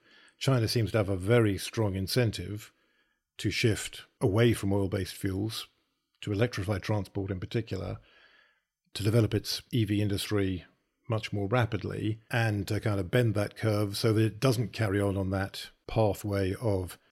China seems to have a very strong incentive to shift away from oil based fuels, to electrify transport in particular, to develop its EV industry much more rapidly, and to kind of bend that curve so that it doesn't carry on on that pathway of